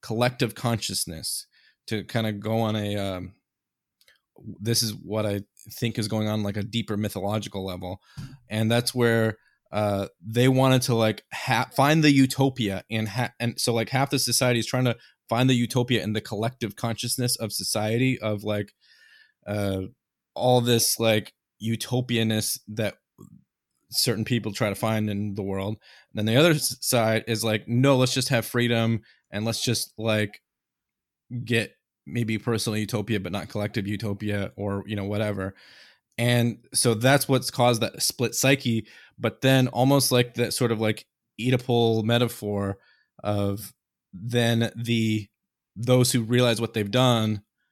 collective consciousness to kind of go on a um this is what i think is going on like a deeper mythological level and that's where uh, they wanted to like ha- find the utopia and ha- and so like half the society is trying to find the utopia in the collective consciousness of society of like uh, all this like utopianess that certain people try to find in the world. And then the other side is like, no, let's just have freedom and let's just like get maybe personal utopia, but not collective utopia, or you know whatever. And so that's what's caused that split psyche. But then almost like that sort of like Oedipal metaphor of then the those who realize what they've done